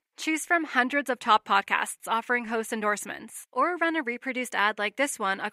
Choose from hundreds of top podcasts offering host endorsements, or run a reproduced ad like this one